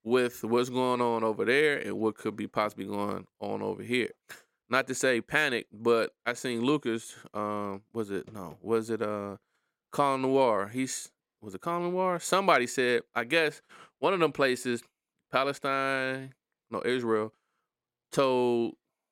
with what's going on over there and what could be possibly going on over here. Not to say panic, but I seen Lucas, um, uh, was it no, was it uh Colin Noir? He's was it Colin Noir? Somebody said, I guess one of them places, Palestine, no, Israel, told